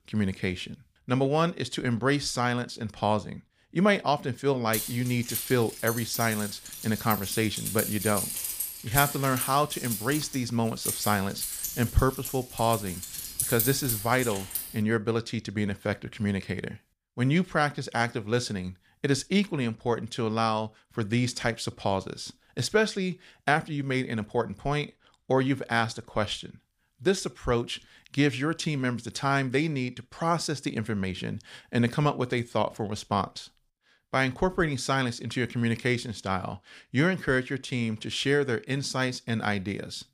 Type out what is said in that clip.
communication. Number one is to embrace silence and pausing. You might often feel like you need to fill every silence in a conversation, but you don't. You have to learn how to embrace these moments of silence and purposeful pausing. Because this is vital in your ability to be an effective communicator. When you practice active listening, it is equally important to allow for these types of pauses, especially after you've made an important point or you've asked a question. This approach gives your team members the time they need to process the information and to come up with a thoughtful response. By incorporating silence into your communication style, you encourage your team to share their insights and ideas.